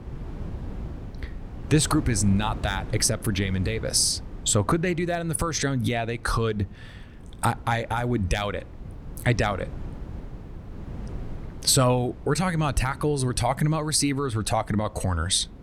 This group is not that, except for Jamin Davis. So could they do that in the first round? Yeah, they could. I I, I would doubt it. I doubt it. So we're talking about tackles, we're talking about receivers, we're talking about corners.